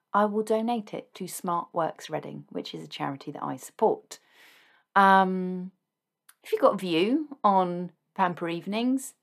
i will donate it to smart works reading, which is a charity that i support. Um, if you've got a view on Pamper Evenings,